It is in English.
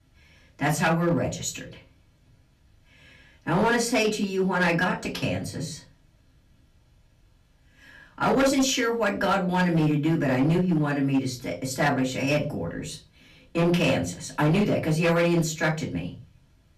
that's how we're registered. I want to say to you, when I got to Kansas, I wasn't sure what God wanted me to do, but I knew He wanted me to st- establish a headquarters in Kansas. I knew that because He already instructed me.